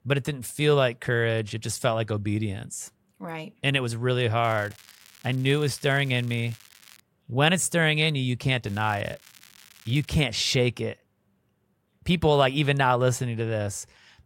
but it didn't feel like courage. It just felt like obedience, right? And it was really hard i knew it was stirring in me when it's stirring in you you can't deny it you can't shake it people like even now listening to this